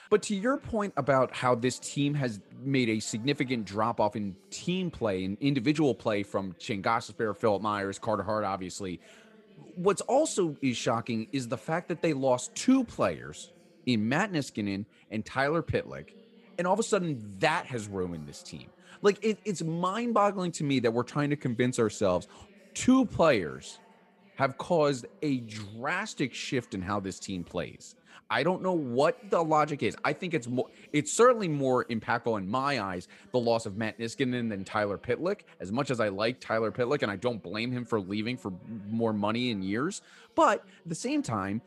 But to your point about how this team has made a significant drop off in team play and in individual play from Chinga, affair, Philip Myers, Carter Hart, obviously, what's also is shocking is the fact that they lost two players in Matt Niskanen and Tyler Pitlick, and all of a sudden that has ruined this team. Like it, it's mind boggling to me that we're trying to convince ourselves two players. Have caused a drastic shift in how this team plays. I don't know what the logic is. I think it's more, it's certainly more impactful in my eyes, the loss of Matt Niskanen than Tyler Pitlick. As much as I like Tyler Pitlick and I don't blame him for leaving for more money in years, but at the same time,